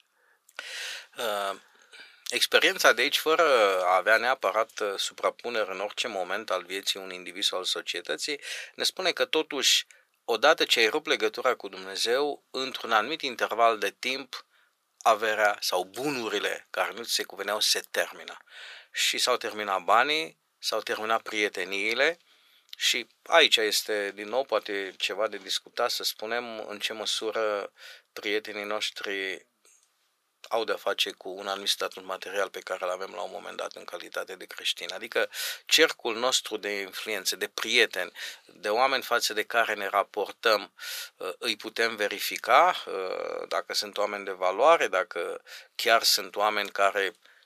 experiența de aici, fără a avea neapărat suprapunere în orice moment al vieții unui individ sau al societății, ne spune că totuși, odată ce ai rupt legătura cu Dumnezeu, într-un anumit interval de timp, averea sau bunurile care nu se cuveneau se termină. Și s-au terminat banii, S-au terminat prieteniile, și aici este, din nou, poate ceva de discutat: să spunem în ce măsură prietenii noștri au de-a face cu un anumit statut material pe care îl avem la un moment dat, în calitate de creștini. Adică, cercul nostru de influențe, de prieteni, de oameni față de care ne raportăm, îi putem verifica dacă sunt oameni de valoare, dacă chiar sunt oameni care